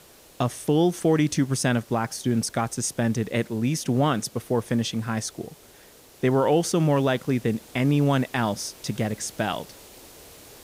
A full 42% of black students got suspended at least once before finishing high school. They were also more likely than anyone else to get expelled.